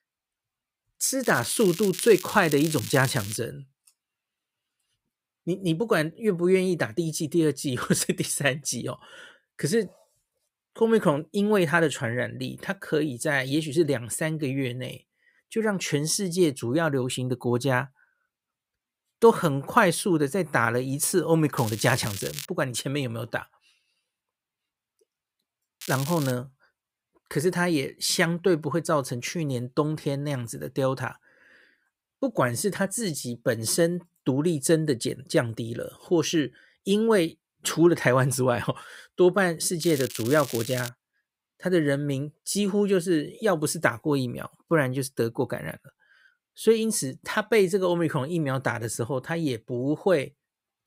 、施打速度最快的一种加强针。你你不管愿不愿意打第一季、第二季或是第三季哦，可是 Omicron 因为它的传染力，它可以在也许是两三个月内，就让全世界主要流行的国家都很快速的在打了一次 Omicron 的加强针，不管你前面有没有打。然后呢，可是它也相对不会造成去年冬天那样子的 Delta，不管是它自己本身。独立真的减降低了，或是因为除了台湾之外，多半世界的主要国家，他的人民几乎就是要不是打过疫苗，不然就是得过感染了。所以因此他被这个 omicron 疫苗打的时候，他也不会